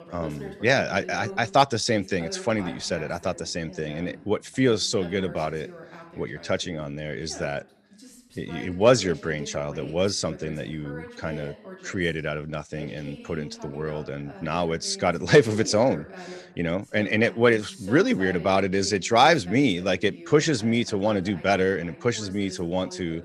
um yeah I, I i thought the same thing it's funny that you said it i thought the same thing and it, what feels so good about it what you're touching on there is that it, it was your brainchild it was something that you kind of created out of nothing and put into the world and now it's got a life of its own you know and and it what is really weird about it is it drives me like it pushes me to want to do better and it pushes me to want to